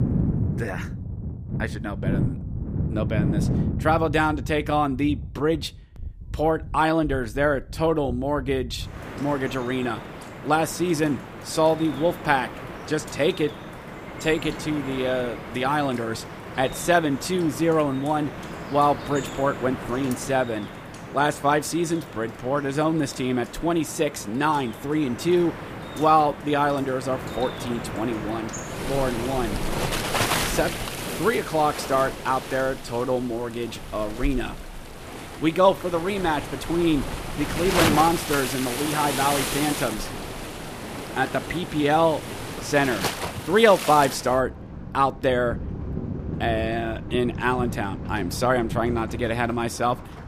I should know better, no better than this. Travel down to take on the Bridgeport Islanders. They're a total mortgage mortgage arena. Last season saw the Wolfpack just take it take it to the uh, the islanders at 7-2-0 and 1 while bridgeport went 3-7 last five seasons bridgeport has owned this team at 26-9-3 and 2 while the islanders are 14-21-4 and 1 seven, 3 o'clock start out there total mortgage arena we go for the rematch between the cleveland monsters and the lehigh valley phantoms at the ppl center Three o five start out there uh, in Allentown. I'm sorry, I'm trying not to get ahead of myself.